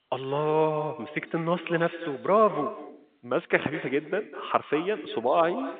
الله مسكت النصل نفسه برافو. ماسكه خفيفه جدا حرفيا صباعي